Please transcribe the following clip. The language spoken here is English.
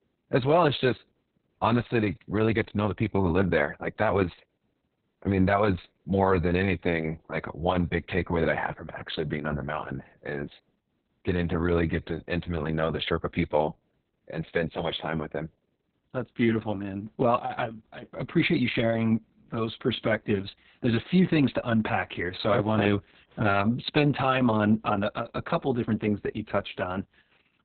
as well as just honestly to really get to know the people who live there. Like that was, I mean, that was more than anything, like one big takeaway that I had from actually being on the mountain is getting to really get to intimately know the Sherpa people and spend so much time with them. That's beautiful, man. Well, I, I appreciate you sharing those perspectives. There's a few things to unpack here. So I want to um, spend time on, on a, a couple different things that you touched on.